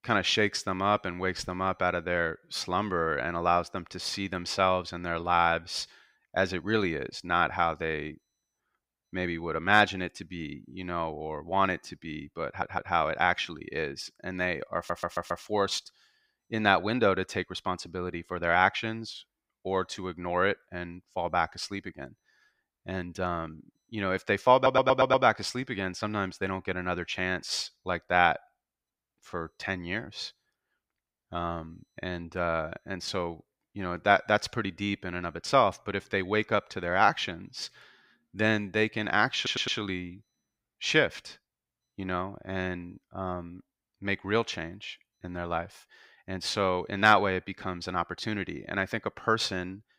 kind of shakes them up and wakes them up out of their slumber and allows them to see themselves and their lives as it really is not how they, Maybe would imagine it to be you know or want it to be but how it actually is and they are forced in that window to take responsibility for their actions or to ignore it and fall back asleep again and um, you know if they fall back asleep again sometimes they don't get another chance like that for ten years um, and uh, and so you know that that's pretty deep in and of itself but if they wake up to their actions then they can actually shift you know and um make real change in their life and so in that way it becomes an opportunity and i think a person